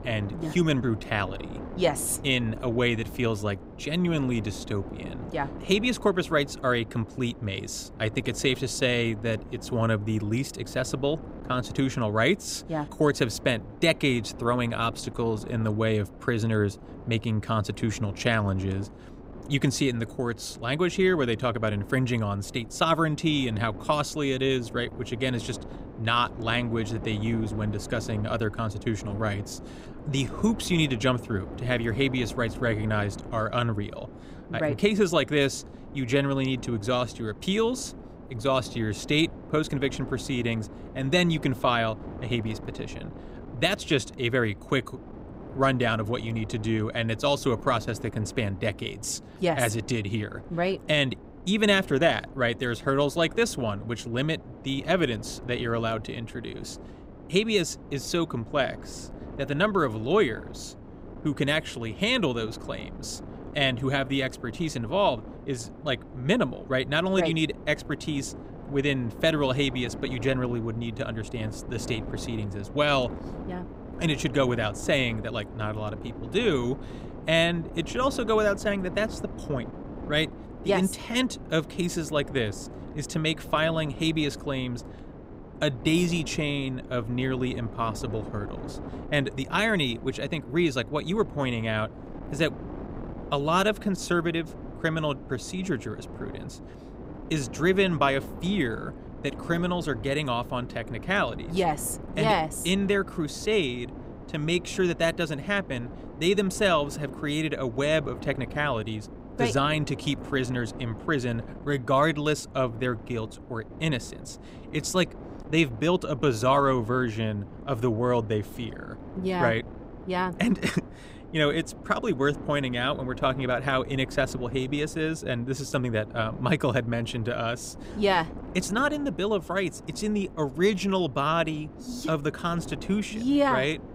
and yeah. human brutality. Yes. in a way that feels like genuinely dystopian. Yeah. Habeas corpus rights are a complete maze. I think it's safe to say that it's one of the least accessible constitutional rights. Yeah. Courts have spent decades throwing obstacles in the way of prisoners making constitutional challenges. You can see it in the courts language here where they talk about infringing on state sovereignty and how costly it is, right, which again is just not language that they use when discussing other constitutional rights the hoops you need to jump through to have your habeas rights recognized are unreal right. uh, in cases like this you generally need to exhaust your appeals exhaust your state post conviction proceedings and then you can file a habeas petition that's just a very quick rundown of what you need to do and it's also a process that can span decades yes. as it did here right and even after that, right, there's hurdles like this one, which limit the evidence that you're allowed to introduce. Habeas is so complex that the number of lawyers who can actually handle those claims and who have the expertise involved is like minimal, right? Not only right. do you need expertise within federal habeas, but you generally would need to understand the state proceedings as well. Yeah. And it should go without saying that, like, not a lot of people do. And it should also go without saying that that's the point, right? the yes. intent of cases like this is to make filing habeas claims a daisy chain of nearly impossible hurdles and the irony which i think Ree, is like what you were pointing out is that a lot of conservative criminal procedure jurisprudence is driven by a fear that criminals are getting off on technicalities yes and yes in their crusade to make sure that that doesn't happen they themselves have created a web of technicalities Designed right. to keep prisoners in prison regardless of their guilt or innocence. It's like they've built a bizarro version of the world they fear. Yeah. Right? Yeah. And, you know, it's probably worth pointing out when we're talking about how inaccessible habeas is. And this is something that uh, Michael had mentioned to us. Yeah. It's not in the Bill of Rights, it's in the original body yeah. of the Constitution. Yeah. Right?